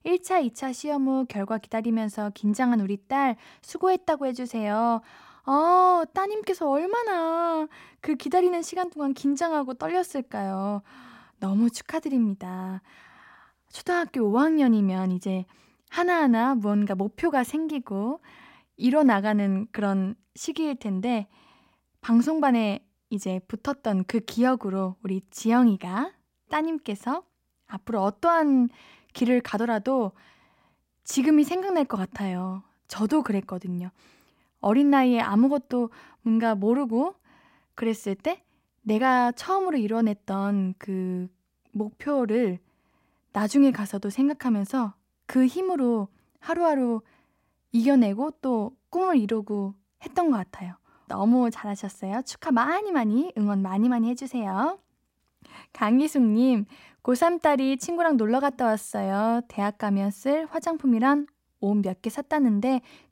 1차 2차 시험 후 결과 기다리면서 긴장한 우리 딸 수고했다고 해주세요. 아, 딸님께서 얼마나 그 기다리는 시간 동안 긴장하고 떨렸을까요. 너무 축하드립니다. 초등학교 5학년이면 이제 하나하나 뭔가 목표가 생기고 일어나가는 그런 시기일 텐데 방송반에. 이제 붙었던 그 기억으로 우리 지영이가 따님께서 앞으로 어떠한 길을 가더라도 지금이 생각날 것 같아요. 저도 그랬거든요. 어린 나이에 아무것도 뭔가 모르고 그랬을 때 내가 처음으로 이뤄냈던 그 목표를 나중에 가서도 생각하면서 그 힘으로 하루하루 이겨내고 또 꿈을 이루고 했던 것 같아요. 너무 잘하셨어요 축하 많이 많이 응원 많이 많이 해주세요 강희숙님 고3 딸이 친구랑 놀러 갔다 왔어요 대학 가면 쓸화장품이란옷몇개 샀다는데